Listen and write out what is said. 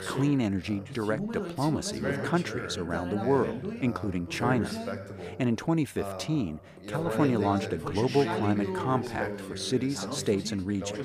clean energy direct diplomacy with countries around the world, including China. And in 2015, California launched a global climate compact for cities, states, and